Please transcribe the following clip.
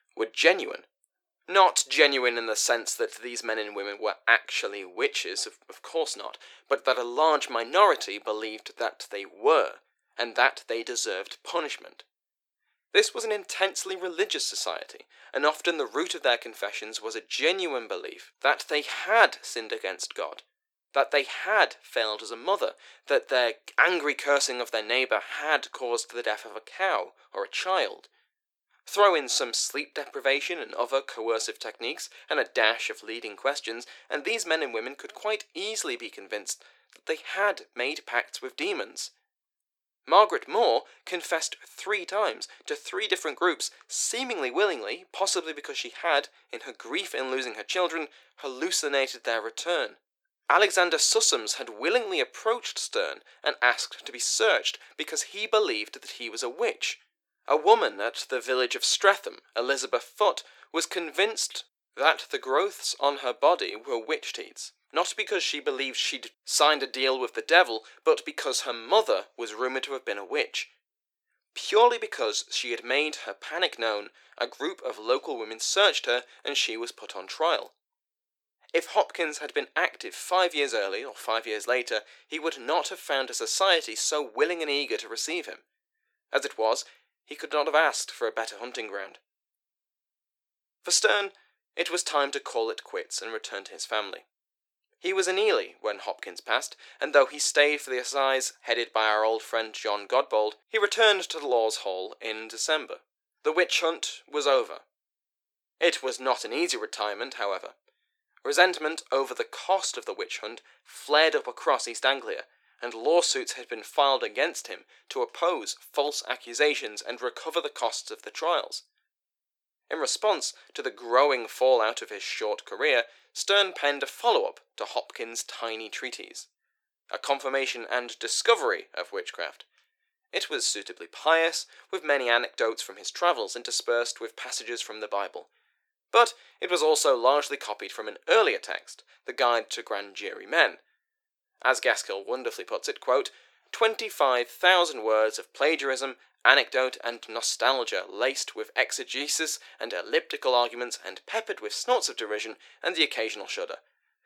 were genuine. Not genuine in the sense that these men and women were actually witches, of course not, but that a large minority believed that they were, and that they deserved punishment. This was an intensely religious society, and often the root of their confessions was a genuine belief that they had sinned against God. That they had failed as a mother, that their angry cursing of their neighbour had caused the death of a cow or a child. Throw in some sleep deprivation and other coercive techniques, and a dash of leading questions, and these men and women could quite easily be convinced that they had made pacts with demons. Margaret Moore confessed three times to three different groups, seemingly willingly, possibly because she had, in her grief in losing her children, hallucinated their return. Alexander Sussums had willingly approached Stern and asked to be searched because he believed that he was a witch. A woman at the village of Streatham, Elizabeth Foote, was convinced that the growths on her body were witch teats, not because she believed she'd signed a deal with the devil, but because her mother was rumoured to have been a witch. Purely because she had made her panic known, a group of local women searched her and she was put on trial. If Hopkins had been active five years early or five years later, he would not have found a society so willing and eager to receive him. As it was, he could not have asked for a better hunting ground. For Stern, it was time to call it quits and return to his family. He was in Ely when Hopkins passed, and though he stayed for the assize headed by our old friend John Godbold, he returned to the Law's Hall in December. The witch hunt was over. It was not an easy retirement, however. Resentment over the cost of the witch hunt flared up across East Anglia, and lawsuits had been filed against him to oppose false accusations and recover the costs of the trials. In response to the growing fallout of his short career, Stern penned a follow up to Hopkins' tiny treatise a confirmation and discovery of witchcraft. It was suitably pious, with many anecdotes from his travels interspersed with passages from the Bible. But it was also largely copied from an earlier text, the Guide to Grand Jury Men. As Gaskell wonderfully puts it, twenty five thousand words of plagiarism, anecdote, and nostalgia laced with exegesis and elliptical arguments and peppered with snorts of derision and the occasional shudder.